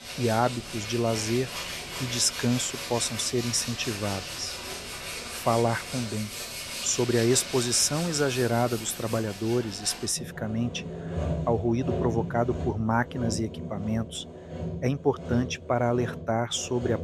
e hábitos de lazer e descanso possam ser incentivadas, falar também sobre a exposição exagerada dos trabalhadores, especificamente ao ruído provocado por máquinas e equipamentos, é importante para alertar sobre a